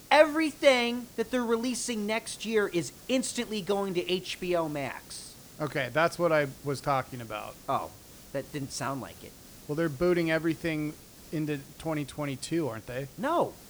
Everything that they're releasing next year is instantly going to HBO Max. Okay, that's what I was talking about. Oh, that didn't sound like it. Well, they're booting everything into 2022, aren't they? No.